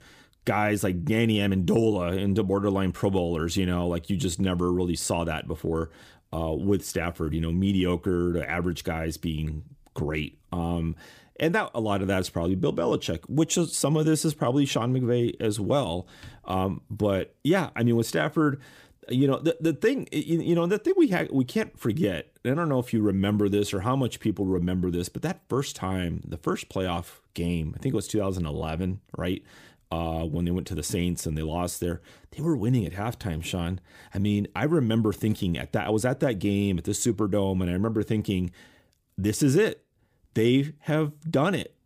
guys like Danny Amendola into borderline Pro Bowlers, you know, like you just never really saw that before uh, with Stafford. You know, mediocre to average guys being great, um, and that a lot of that is probably Bill Belichick. Which is, some of this is probably Sean McVay as well. Um, but yeah, I mean with Stafford. You know the, the thing you know the thing we have we can't forget. I don't know if you remember this or how much people remember this, but that first time, the first playoff game, I think it was 2011, right? Uh, when they went to the Saints and they lost there, they were winning at halftime. Sean, I mean, I remember thinking at that. I was at that game at the Superdome, and I remember thinking, "This is it. They have done it."